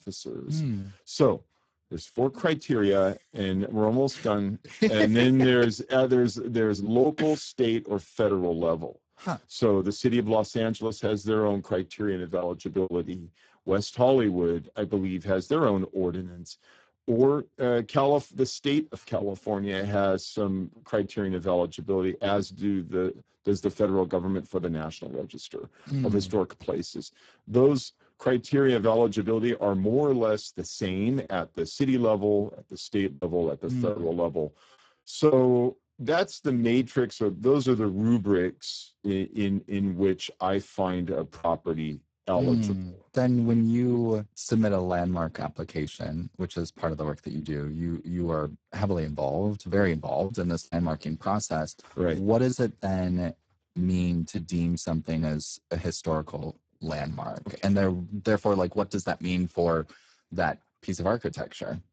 Mm. So there's four criteria, and we're almost done. And then there's uh, there's there's local, state, or federal level. Huh. So the city of Los Angeles has their own criterion of eligibility. West Hollywood, I believe, has their own ordinance. Or uh, Calif, the state of California has some criterion of eligibility. As do the does the federal government for the National Register of hmm. Historic Places. Those criteria of eligibility are more or less the same at the city level at the state level at the mm. federal level so that's the matrix or those are the rubrics in in, in which i find a property eligible mm. then when you submit a landmark application which is part of the work that you do you you are heavily involved very involved in this landmarking process right what does it then mean to deem something as a historical Landmark, okay. and they're, therefore, like, what does that mean for that piece of architecture?